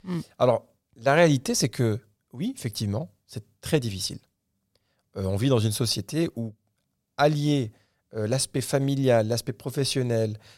Mm. Alors, la réalité, c'est que oui, effectivement, c'est très difficile. Euh, on vit dans une société où allier euh, l'aspect familial, l'aspect professionnel,